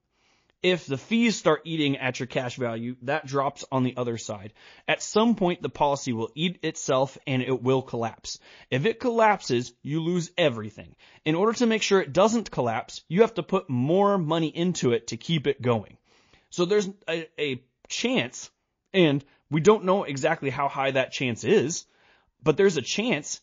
If the fees start eating at your cash value, that drops on the other side. At some point, the policy will eat itself and it will collapse. If it collapses, you lose everything. In order to make sure it doesn't collapse, you have to put more money into it to keep it going. So there's a, a chance, and we don't know exactly how high that chance is, but there's a chance.